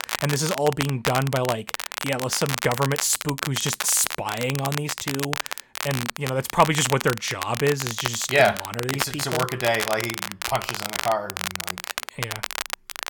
and this is all being done by like yeah, like, some government spook who's just spying on these two, and you know that's probably just what their job is is just yeah. to monitor these it's, people. It's a work a day. Like he punches in the card and like yeah.